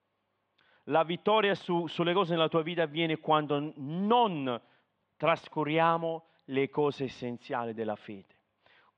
La vittoria su, sulle cose nella tua vita avviene quando non trascuriamo le cose essenziali della fede.